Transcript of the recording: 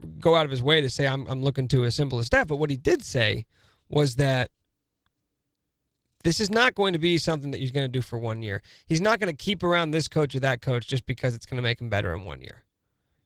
go out of his way to say, I'm, I'm looking to as simple as But what he did say was that this is not going to be something that he's going to do for one year. He's not going to keep around this coach or that coach just because it's going to make him better in one year.